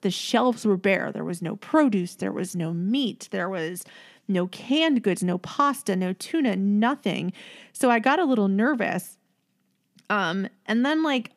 The shelves were bare. There was no produce, there was no meat, there was no canned goods, no pasta, no tuna, nothing. So I got a little nervous. Um, and then like